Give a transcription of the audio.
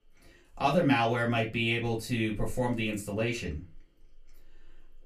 other malware might be able to perform the installation.